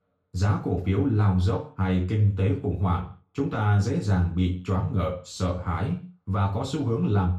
giá cổ phiếu lao dốc hay kinh tế khủng hoảng, chúng ta dễ dàng bị choáng ngợp, sợ hãi, và có xu hướng làm